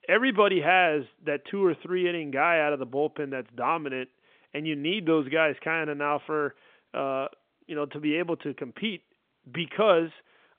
Everybody has that two or three inning guy out of the bullpen that's dominant. And you need those guys kind of now for, uh, you know, to be able to compete because